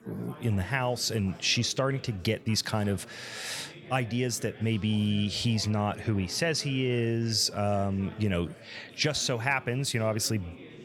in the house, and she's starting to get these kind of ideas that maybe he's not who he says he is. Um, you know, just so happens, you know, obviously